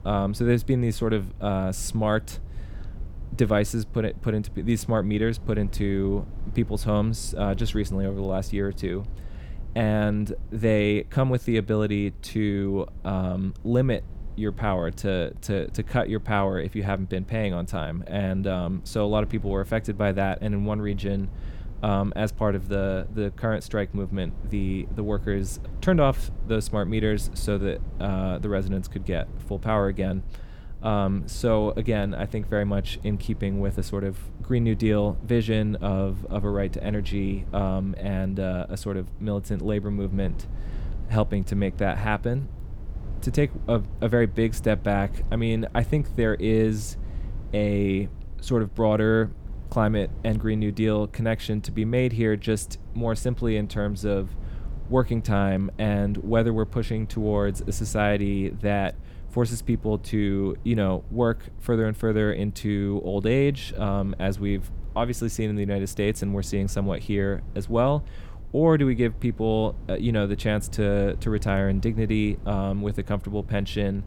um, so there's been these sort of uh, smart devices put it, put into these smart meters put into people's homes uh, just recently over the last year or two, and they come with the ability to um, limit your power to to to cut your power if you haven't been paying on time, and um, so a lot of people were affected by that, and in one region. Um, as part of the the current strike movement, the the workers turned off those smart meters so that uh, the residents could get full power again. Um, so again, I think very much in keeping with a sort of green New Deal vision of, of a right to energy um, and uh, a sort of militant labor movement helping to make that happen. To take a, a very big step back, I mean, I think there is a sort of broader, Climate and Green New Deal connection to be made here, just more simply in terms of working time and whether we're pushing towards a society that forces people to, you know, work further and further into old age, um, as we've obviously seen in the United States and we're seeing somewhat here as well, or do we give people, uh, you know, the chance to to retire in dignity um, with a comfortable pension?